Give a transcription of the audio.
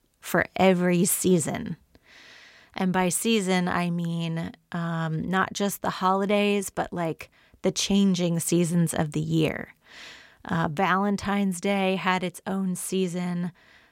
for every season and by season i mean um, not just the holidays but like the changing seasons of the year uh, Valentine's Day had its own season.